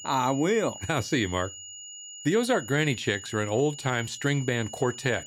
i will i'll see you mark the ozark granny chicks are an old-time string band quartet